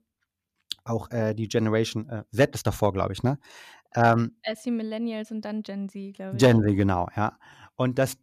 auch äh, die Generation äh, Z ist davor, glaube ich. Ne? Ähm, also die Millennials und dann Gen Z, glaube ich. Gen Z genau, ja, und dass